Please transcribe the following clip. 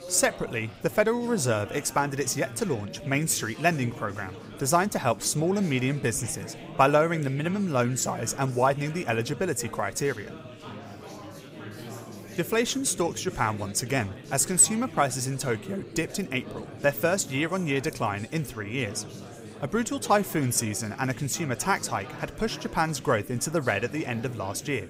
Separately, the Federal Reserve expanded its yet to launch Main Street lending program, designed to help small and medium businesses by lowering the minimum loan size and widening the eligibility criteria. Deflation stalks Japan once again, as consumer prices in Tokyo dipped in April, their first year on year decline in three years. A brutal typhoon season and a consumer tax hike had pushed Japan's growth into the red at the end of last year.